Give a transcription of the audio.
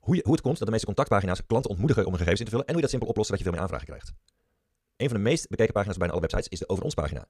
Hoe, je, hoe het komt dat de meeste contactpagina's klanten ontmoedigen om hun gegevens in te vullen. En hoe je dat simpel oplost zodat je veel meer aanvragen krijgt. Een van de meest bekeken pagina's van bijna alle websites is de Over Ons pagina.